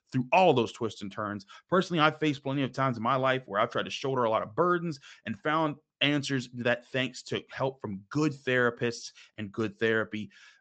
through all those twists and turns. Personally, I've faced plenty of times in my life where I've tried to shoulder a lot of burdens and found answers that thanks to help from good therapists and good therapy